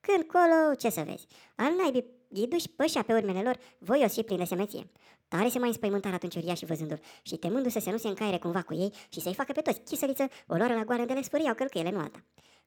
Când colo, ce să vezi? Al naibii ghiduși pășea pe urmele lor, voios și plin de semeție. Tare se mai înspăimânta atunci uria și văzându-l și temându-se să nu se încaire cumva cu ei și să-i facă pe toți chisăliță, o luară la goală unde le sfârâiau călcâiele nu alta.